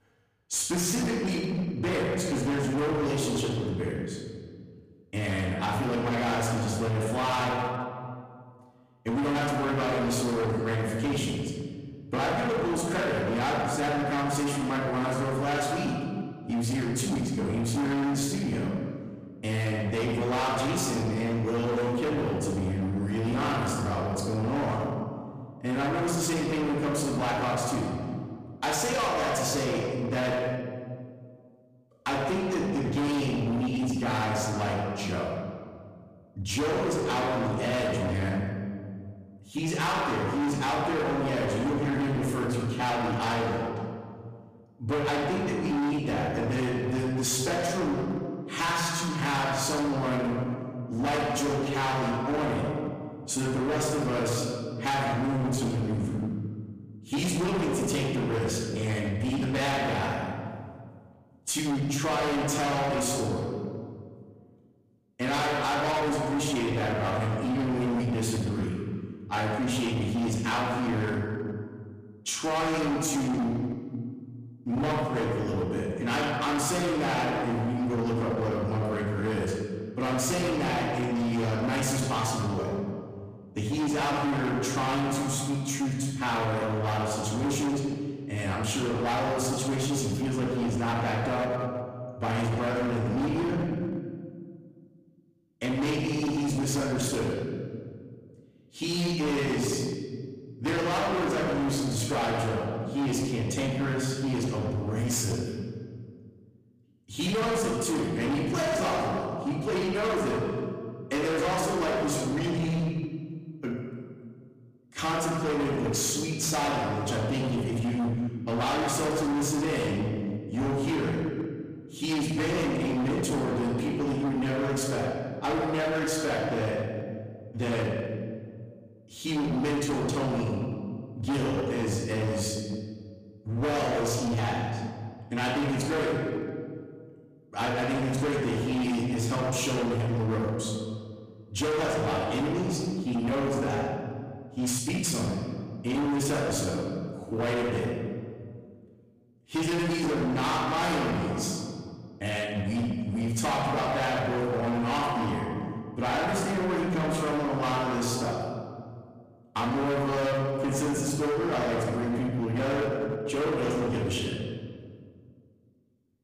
specifically Bears, because there's no relationship with the Bears. And I feel like my guys can just let it fly and we don't have to worry about any sort of ramifications. But I give the Bulls credit. I mean, I was having a conversation with Michael Reinsdorf last week. He was here two weeks ago. He was here in the studio and they've allowed Jason and Will and Kendall to be really honest about what's going on. And I've noticed the same thing when it comes to the Blackhawks, too. I say all that to say that. I think that the game needs guys like Joe. Joe is out on the edge, man. He's out there. He is out there on the edge. And you'll hear him refer to Cali Island. But I think that we need that. The the, the spectrum has to have someone like Joe Cali on it so that the rest of us have room to maneuver. He's willing to take the risk and be the bad guy to try and tell a story. And I I've always appreciated that about him even when we disagree. I appreciate that he is out here trying to muckrake a little bit. And I'm I'm saying that if you can go look up what a muckraker is, but I'm saying that in the uh, nicest possible way that he is out here trying to speak truth to power in a lot of situations. And I'm sure in a lot of those situations, he feels like he is not backed up by his brethren in the media. And maybe he's misunderstood. He is, there are a lot of words I could use to describe Joe. He is cantankerous, he is abrasive. He knows it too, and he plays off of it. He, play, he knows that. And there's also like this really uh, contemplative, like sweet side of him, which I think if if you, allow yourself to listen in you'll hear it. he has been a mentor to people that you would never expect. I would never expect that that he would mentor Tony Gill as as well as he has and I think it's great I, I think it's great that he has helped shown him the ropes. Joe has a lot of enemies he knows that he speaks on it in this episode quite a bit. His enemies are not my enemies and we we've talked about that both on and off the air but I understand where he comes from on a lot of this stuff. I'm more of a consensus builder. I like to bring people together. Joe doesn't give a shit.